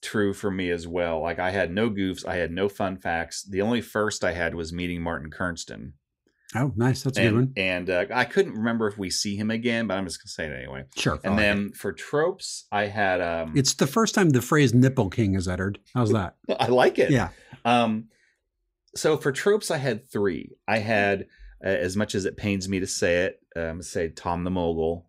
true for me as well. Like I had no goofs. I had no fun facts. The only first I had was meeting Martin Kernston. Oh, nice. That's and, a good one. And uh, I couldn't remember if we see him again, but I'm just going to say it anyway. Sure. Fine. And then for tropes, I had. um It's the first time the phrase "nipple king" is uttered. How's that? I like it. Yeah. Um. So for tropes, I had three. I had, uh, as much as it pains me to say it, um say Tom the mogul.